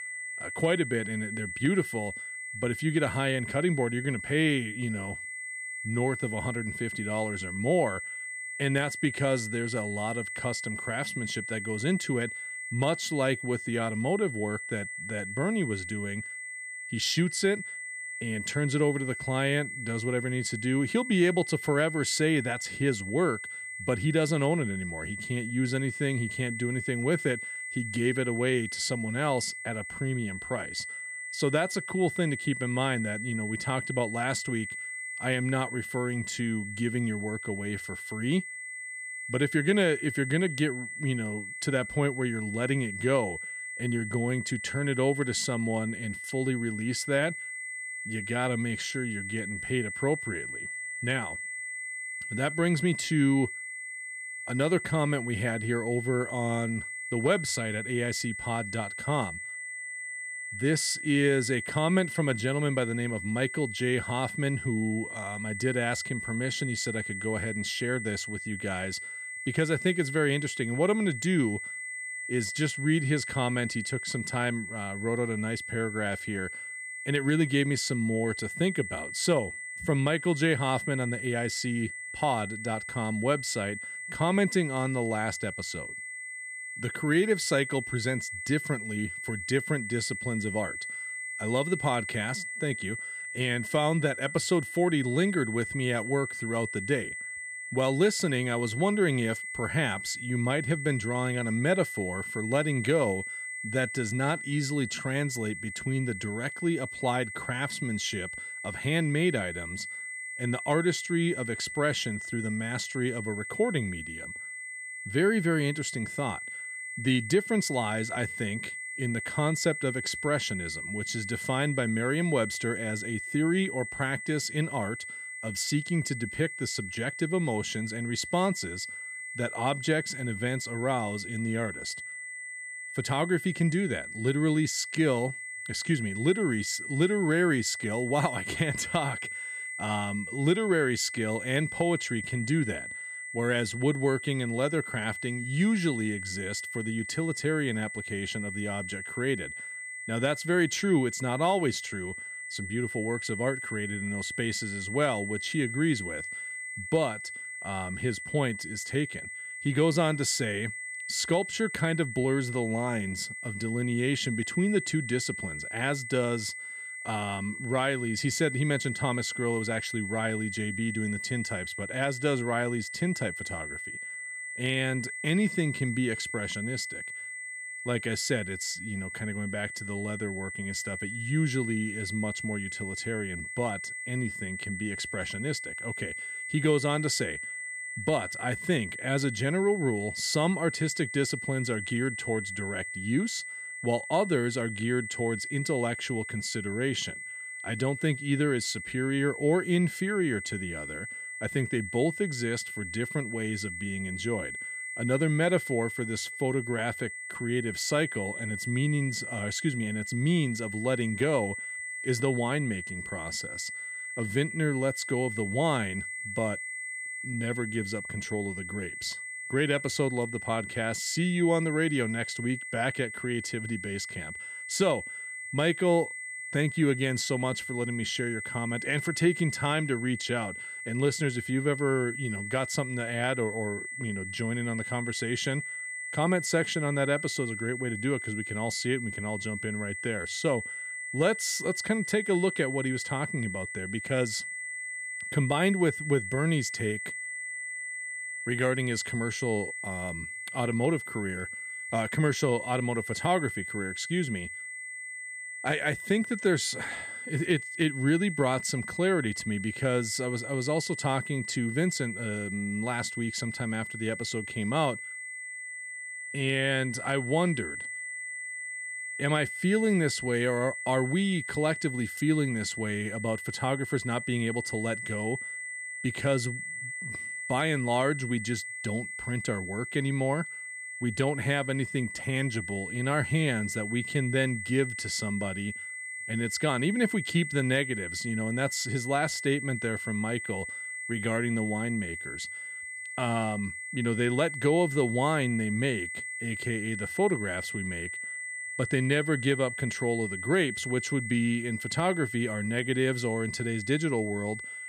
uh, quite a bit, and they're beautiful. But if you get a high-end cutting board, you're going to pay, you know, north of $150 or more, and that's because there's a lot of custom craftsmanship that goes into it. Much like with the automotive work that that Bernie was doing, he shoots it and turns it over to the client, does whatever he needs to do. He'll be able to forever say that's his work but he doesn't own it anymore. He can't use anything, he can't do anything with it. He gave it away to someone else at a premium price. So that's a cool thing to keep in mind that, you know, we talked about last week. I am not referring to giving your work away for free. But if you're going to if you're going to get, you know, to that point where you're letting it go and you're going to turn it over to someone and fully release that, you got to make sure you're getting paid appropriately. Now, that brings me to another comment we had here over on the website at aicpod.com this is a comment from a gentleman by the name of michael j hoffman who um, i did ask him permission he said i could go ahead and share this with you guys because i think it's very interesting and what i'm going to do is just read his comment he took some time uh, wrote out a nice paragraph here and it really gave me some more to think about so from michael j hoffman on the aic Pod.com website commenting on the last episode. The creative cycle presents differently for different disciplines of art. I love the podcast, thank you, and found that episode 40 lingered with me at work throughout the day. While listening, I was wondering if, perhaps, you might have been drawing on a metaphor for letting go that does not easily translate between the directly applied craftsmanship of handmade items. And the artistry of expression through the mastery of a recording medium. Very, very interesting thought. The difference lies, I think, in the concept of expressionism, which is defined by Merriam Webster as a theory or practice in art of seeking to depict the subjective emotions and responses that objects and events arouse in the artist. Photography can do that. Literally skill, excuse me, literary, literary skill. Wow, I can't talk um literary skill and poetry can do that whereas woodworking and leather crafting usually exist for the utilitarian application of the object created. now that's very true it's not always true some beautiful works of art created in those spaces as well which he agrees with but um, his point is taken he goes on to say sculpture kind of blurs the lines of delineation between the two disciplines as does. Um, Riley's, he said, he mentioned Thomas Skrill. It was actually Riley JB doing the tintypes, but as does Riley's tintype photography and anything can be expressionistic. Like I said, it's, you know, kind of going back to the leather working and stuff. It usually is much more utilitarian, but anything can be expressionistic. Okay. He goes on to say, but I think as a general rule, some artistic disciplines are geared towards direct use while others are geared towards intellectual consideration i don't think either is superior or inferior to the other i think they both exist for different ways of being enjoyed another metaphor for this photographic creative cycle and its meanings uh, excuse me and its means of letting go is the winemaking process a vintner lets go of the wine but never gives up control of the grapes great episode love the podcast see you on the radio next week back at creativity base camp so michael thank you again so much for letting me share your comment and for taking time to reach out and listeners if you've ever you know got something to add or, or you know join in on the conversation comment section on that episode is a great way to do it because we can all see it and we can all jump in right there so let's let's kind of take a look at what he was talking about there because combined with with bernie's take regarding his commercial um, automotive career uh, commercial automotive photography career excuse me i, I think that there's it, it, it really brought some clarity to me because i was i was also talking to vincent um, last week sometime after the episode came out and i wondered am i feeling this way or are, are we collectively feeling this way about photographers not being able to let go because by and large we just don't print our work anymore we don't have anything tangible in our hands that we can then give to somebody and it's gone even if we keep the negatives you know and that's his last statement there from michael regarding the winemakers um, you know they let go of the wine they make aka the photographs we make but they never give up control of the grapes which would be in photography our negatives or in today's digital world